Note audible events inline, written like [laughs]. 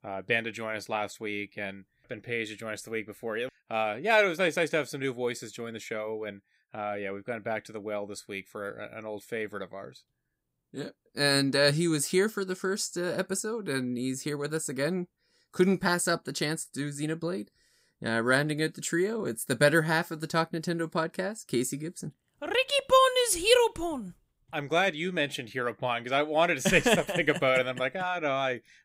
Ben to join us last week and. Been paid to join us the week before. Uh, yeah, it was nice, nice to have some new voices join the show. And uh, yeah, we've gone back to the well this week for an old favorite of ours. Yeah. And uh, he was here for the first uh, episode, and he's here with us again. Couldn't pass up the chance to do Xenoblade. Uh, rounding out the trio, it's the better half of the Talk Nintendo podcast Casey Gibson. Ricky Pon is Hero pon I'm glad you mentioned Hero Pawn because I wanted to say something [laughs] about it. and I'm like, do oh, no, I,